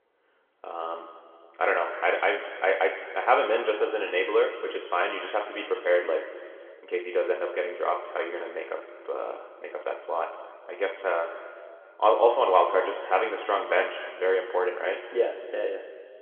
Um i don't know I, I, I, I have him in just as an enabler which is fine you just have to be prepared like in case he does end up getting dropped how you are going to make up uh, make up that slot i guess uh, also on wild card just having the strong bench very important right yeah yeah yeah